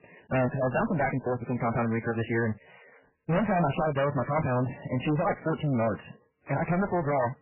Because um, I was bouncing back and forth between compound and recurve this year. And one time I shot a doe with my compound and she was at like 14 yards. And I come to full draw.